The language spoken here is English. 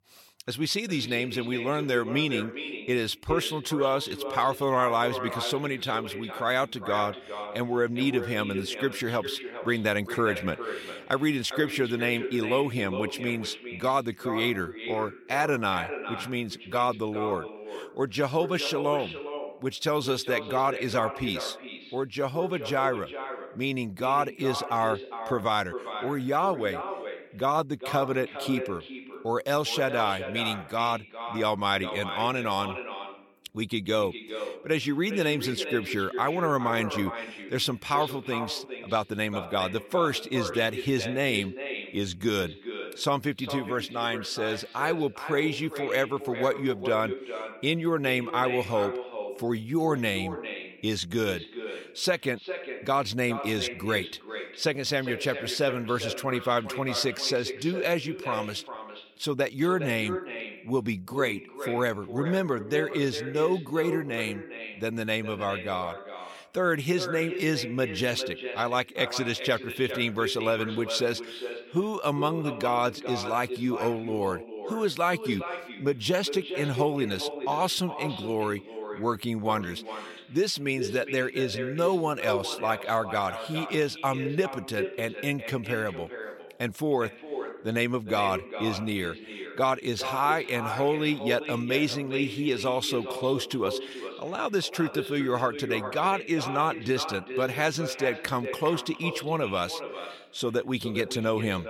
as we see these names and we learn their meaning it is personal to us it's powerful in our lives because so many times we cry out to god and we're in need of him and the scripture helps bring that encouragement i read in scripture the name elohim which means god the creator or adonai which means god the lord or jehovah shalom which tells us that god is our peace or jehovah jireh meaning god is our Provider, or Yahweh, God the covenant keeper, or El Shaddai, meaning God the Almighty, and on and on we could go. But as you read the names in Scripture, I want to remind you there's some powerful things about the name of God. The first is that his name is good. Psalm 52, verse 9 says, I will praise you forever for what you have done. In your name I will hope, for your name is good. Second, God's name is great. Second Samuel chapter seven, verses 25 and 26 says, do as you promised so that your name will be great forever. Remember, there is no greater name than the name of our God. Third, his name is majestic. I like Exodus chapter 15, verse 11, which says, who among the gods is like you, O Lord? Who is like you, majestic in holiness, awesome in glory, working wonders? This means that there is no one else like our God. He is omnipotent and incomparable. And fourth, the name of God is near. God is high and holy, yet amazingly, He is also close to us. Allow this truth to fill your heart today. God is not distant, but has instead come close to each one of us so that we can get to know Him.